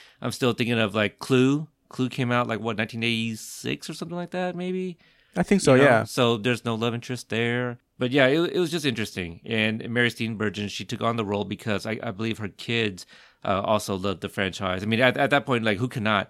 So, pre-1990. I'm still thinking of like Clue clue came out like what 1986 or something like that maybe i think so you know? yeah so there's no love interest there but yeah it, it was just interesting and mary steenburgen she took on the role because i, I believe her kids uh, also loved the franchise i mean at, at that point like who cannot